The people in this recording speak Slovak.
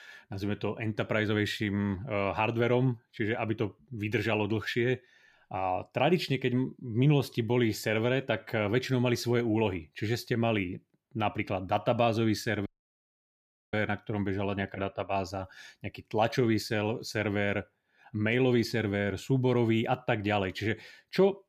nazvime to enterprise-ovejším uh, hardverom, čiže aby to vydržalo dlhšie. A tradične, keď v minulosti boli servere, tak väčšinou mali svoje úlohy. Čiže ste mali napríklad databázový server, na ktorom bežala nejaká databáza, nejaký tlačový sel- server, mailový server, súborový a tak ďalej. Čiže čo...